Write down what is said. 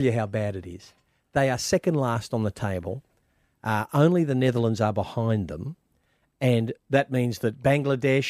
you how bad it is. They are second last on the table. Uh, only the Netherlands are behind them. And that means that